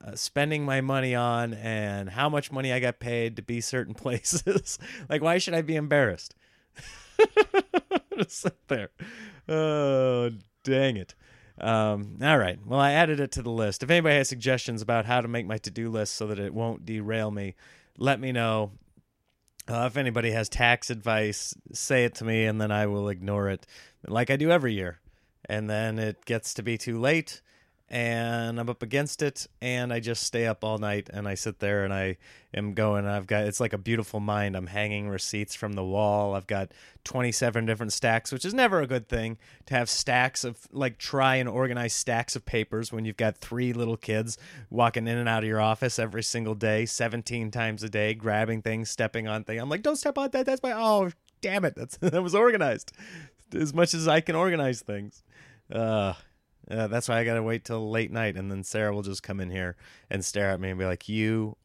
spending my money on and how much money I got paid to be certain places? like, why should I be embarrassed? To sit there. Oh, dang it. Um, all right. Well, I added it to the list. If anybody has suggestions about how to make my to do list so that it won't derail me, let me know. Uh, if anybody has tax advice, say it to me and then I will ignore it like I do every year. And then it gets to be too late. And I'm up against it and I just stay up all night and I sit there and I am going I've got it's like a beautiful mind. I'm hanging receipts from the wall. I've got twenty seven different stacks, which is never a good thing to have stacks of like try and organize stacks of papers when you've got three little kids walking in and out of your office every single day, seventeen times a day, grabbing things, stepping on things. I'm like, Don't step on that, that's my oh damn it. That's that was organized. As much as I can organize things. Uh uh, that's why I got to wait till late night, and then Sarah will just come in here and stare at me and be like, You